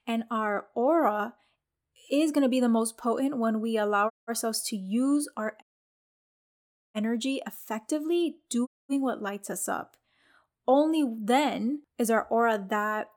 and our aura is going to be the most potent when we allow ourselves to use our energy effectively doing what lights us up. Only then is our aura that